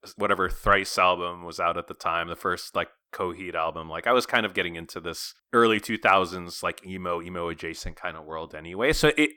whatever thrice album was out at the time the first like Coheed album, like I was kind of getting into this early 2000s, like emo, emo adjacent kind of world anyway. So it,